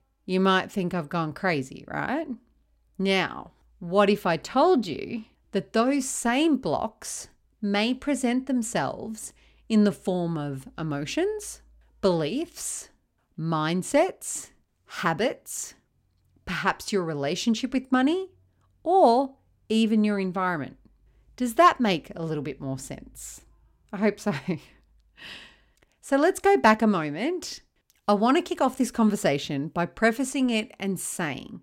you might think I've gone crazy, right? Now, what if I told you that those same blocks may present themselves in the form of emotions, beliefs, mindsets, habits? Perhaps your relationship with money or even your environment. Does that make a little bit more sense? I hope so. so let's go back a moment. I want to kick off this conversation by prefacing it and saying